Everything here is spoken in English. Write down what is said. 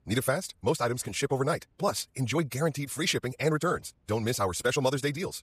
Need it fast? Most items can ship overnight. Plus, enjoy guaranteed free shipping and returns. Don't miss our special Mother's Day deals.